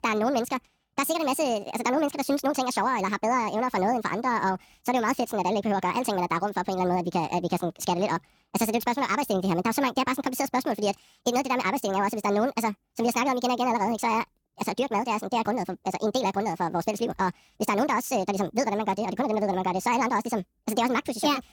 der er nogle mennesker, der er sikkert en masse altså der er nogle mennesker, der synes at nogle ting er sjovere eller har bedre evner for noget end for andre og så er det jo meget fedt, sådan at alle ikke behøver at gøre alting, men at der er rum for på en eller anden måde, at vi kan, at vi kan sådan skære det lidt op. Altså, så det er jo et spørgsmål om arbejdsdeling, det her, men der er jo så mange, det er bare sådan et kompliceret spørgsmål, fordi at et, noget af det der med arbejdsdeling er jo også, at hvis der er nogen, altså, som vi har snakket om igen og igen allerede, ikke, så er altså, at dyrke mad, det er, sådan, det er grundlaget for, altså, en del af grundlaget for vores fælles liv, og hvis der er nogen, der også der ligesom ved, hvordan man gør det, og det kun er dem, der ved, hvordan man gør det, så er alle andre også ligesom Altså, det er også en magtposition. Yeah, yeah.